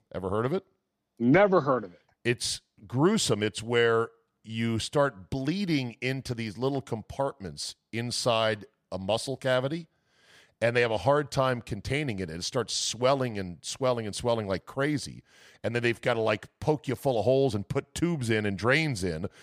Ever heard of it? Never heard of it. It's gruesome it's where you start bleeding into these little compartments inside a muscle cavity and they have a hard time containing it and it starts swelling and swelling and swelling like crazy and then they've got to like poke you full of holes and put tubes in and drains in